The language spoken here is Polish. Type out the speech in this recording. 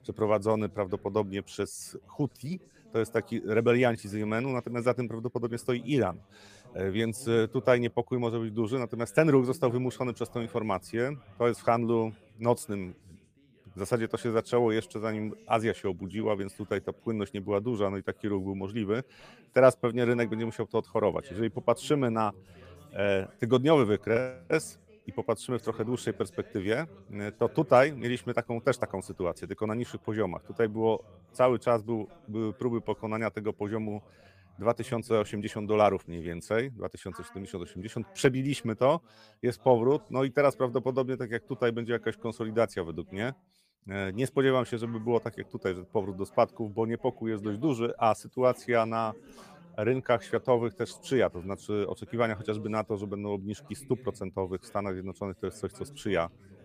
przeprowadzony prawdopodobnie przez Huti to jest taki rebelianci z Jemenu, natomiast za tym prawdopodobnie stoi Iran. Więc tutaj niepokój może być duży, natomiast ten ruch został wymuszony przez tą informację. To jest w handlu nocnym. W zasadzie to się zaczęło jeszcze zanim Azja się obudziła, więc tutaj ta płynność nie była duża, no i taki ruch był możliwy. Teraz pewnie rynek będzie musiał to odchorować. Jeżeli popatrzymy na tygodniowy wykres, i popatrzymy w trochę dłuższej perspektywie, to tutaj mieliśmy taką też taką sytuację, tylko na niższych poziomach. Tutaj było cały czas był, były próby pokonania tego poziomu 2080 dolarów, mniej więcej, 2070-80. przebiliśmy to, jest powrót. No i teraz prawdopodobnie tak jak tutaj będzie jakaś konsolidacja według mnie, nie spodziewam się, żeby było tak, jak tutaj, że powrót do spadków, bo niepokój jest dość duży, a sytuacja na Rynkach światowych też sprzyja, to znaczy oczekiwania chociażby na to, że będą obniżki procentowych w Stanach Zjednoczonych, to jest coś, co sprzyja